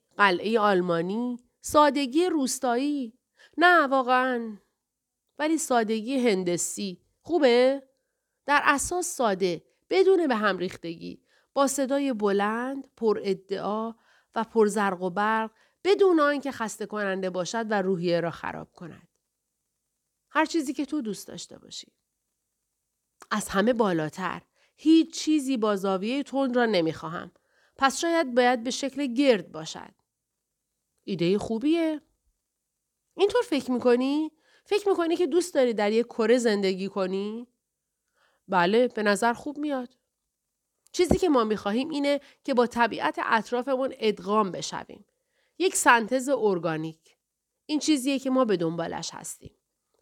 قلعه آلمانی، سادگی روستایی نه واقعاً، ولی سادگی هندسی خوبه؟ در اساس ساده بدون به هم ریختگی با صدای بلند پر ادعا و پر زرق و برق بدون آن خسته کننده باشد و روحیه را خراب کند هر چیزی که تو دوست داشته باشی از همه بالاتر هیچ چیزی با زاویه تون را نمیخواهم پس شاید باید به شکل گرد باشد ایده خوبیه اینطور فکر میکنی؟ فکر میکنی که دوست داری در یک کره زندگی کنی؟ بله به نظر خوب میاد چیزی که ما میخواهیم اینه که با طبیعت اطرافمون ادغام بشویم یک سنتز ارگانیک این چیزیه که ما به دنبالش هستیم